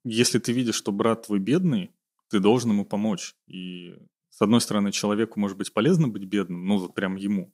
если ты видишь, что брат твой бедный, ты должен ему помочь. И с одной стороны, человеку может быть полезно быть бедным, ну вот прям ему.